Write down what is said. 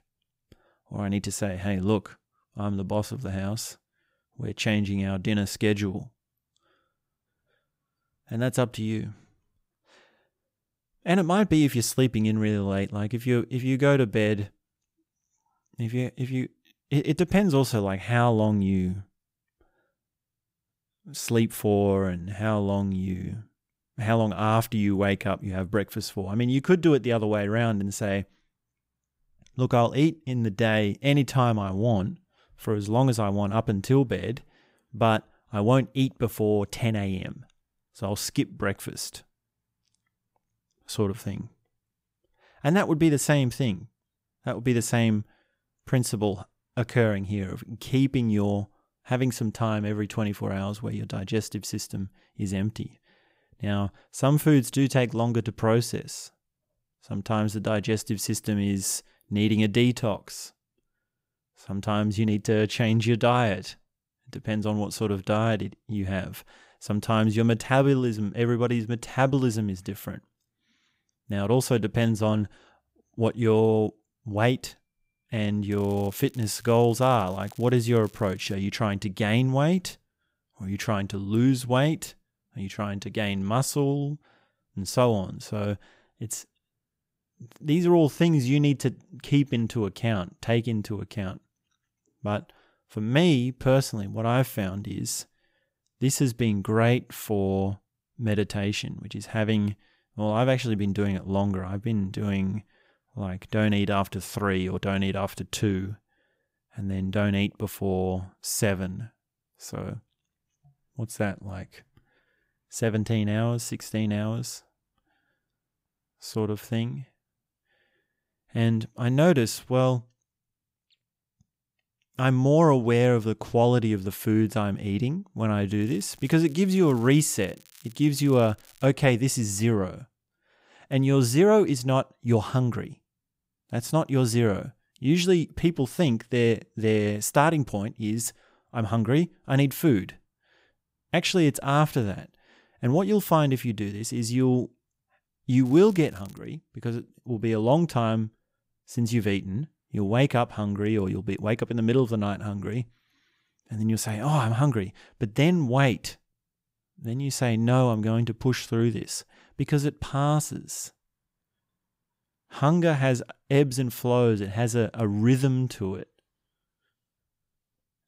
or i need to say hey look i'm the boss of the house we're changing our dinner schedule and that's up to you and it might be if you're sleeping in really late like if you if you go to bed if you if you it depends also like how long you sleep for and how long you how long after you wake up you have breakfast for i mean you could do it the other way around and say Look, I'll eat in the day anytime I want for as long as I want up until bed, but I won't eat before 10 a.m. So I'll skip breakfast, sort of thing. And that would be the same thing. That would be the same principle occurring here of keeping your, having some time every 24 hours where your digestive system is empty. Now, some foods do take longer to process. Sometimes the digestive system is. Needing a detox. Sometimes you need to change your diet. It depends on what sort of diet you have. Sometimes your metabolism, everybody's metabolism is different. Now, it also depends on what your weight and your fitness goals are. Like, what is your approach? Are you trying to gain weight? Or are you trying to lose weight? Are you trying to gain muscle? And so on. So it's these are all things you need to keep into account, take into account. But for me personally, what I've found is this has been great for meditation, which is having. Well, I've actually been doing it longer. I've been doing like don't eat after three or don't eat after two and then don't eat before seven. So, what's that like? 17 hours, 16 hours sort of thing? and i notice well i'm more aware of the quality of the foods i'm eating when i do this because it gives you a reset it gives you a okay this is zero and your zero is not you're hungry that's not your zero usually people think their starting point is i'm hungry i need food actually it's after that and what you'll find if you do this is you'll you will get hungry because it will be a long time since you've eaten, you'll wake up hungry, or you'll be wake up in the middle of the night hungry, and then you'll say, "Oh, I'm hungry." But then wait, then you say, "No, I'm going to push through this because it passes." Hunger has ebbs and flows; it has a, a rhythm to it.